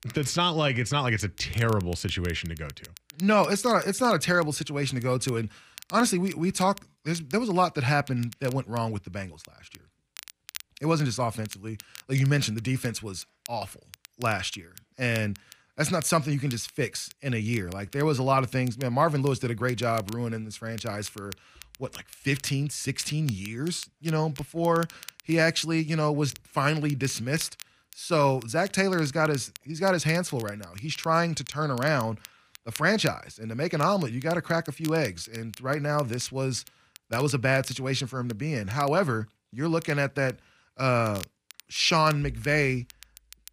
it's not like it's not like it's a terrible situation to go to. No, it's not a, it's not a terrible situation to go to. And honestly, we, we talked there was a lot that happened that went wrong with the Bengals last year. It wasn't just offensively. Like you mentioned, the defense was awful last year. And that's not something you can just fix in a year. Like there was a lot of things, man. Marvin Lewis did a great job ruining this franchise for what, like 15, 16 years, you know, before he actually, you know, was finally dismissed. So Zach Taylor has got his—he's got his hands full right now. He's trying to turn around the franchise and to make an omelet, you got to crack a few eggs. And right now, this was—that was a bad situation for him to be in. However, you're looking at that uh, Sean McVay